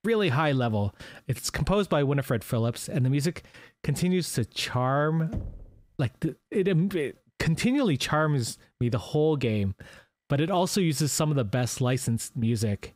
really high level it's composed by winifred phillips and the music continues to charm like the, it, it continually charms me the whole game but it also uses some of the best licensed music